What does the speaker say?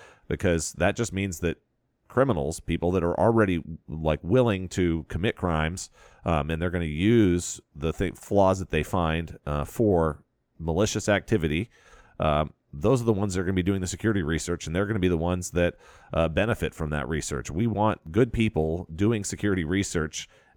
because that just means that criminals people that are already like willing to commit crimes um, and they're going to use the th- flaws that they find uh, for malicious activity um, those are the ones that are going to be doing the security research and they're going to be the ones that uh, benefit from that research we want good people doing security research